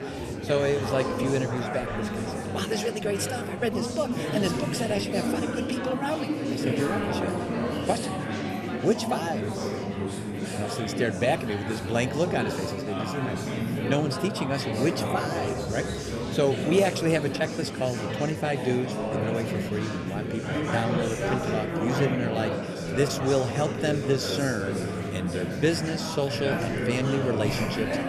So it was like a few interviews back, this guy said, Wow, there's really great stuff. I read this book and this book said I should have five good people around me. And I said, You're right, you should. Question Which five? And also, he stared back at me with this blank look on his face. I said, Do you see my point? No one's teaching us which five, right? So, we actually have a checklist called the 25 Do's. We give it away for free. We want people to download it, print it off, use it in their life. This will help them discern in their business, social, and family relationships